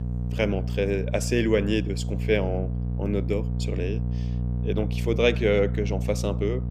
vraiment très, assez éloignés de ce qu'on fait en, en outdoor sur les. Et donc, il faudrait que, que j'en fasse un peu.